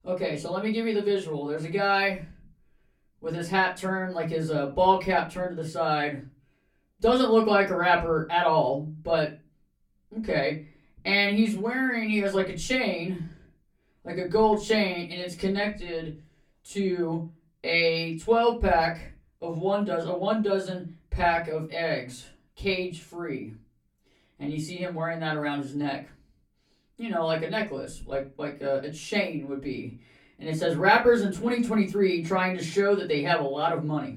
Okay, so let me give you the visual. There's a guy with his hat turned, like his uh, ball cap turned to the side. Doesn't look like a rapper at all, but okay. And he's wearing, he has like a chain, like a gold chain, and it's connected to a 12 pack of one dozen, a one dozen pack of eggs, cage free. And you see him wearing that around his neck you know like a necklace like like a, a chain would be and it says rappers in 2023 trying to show that they have a lot of money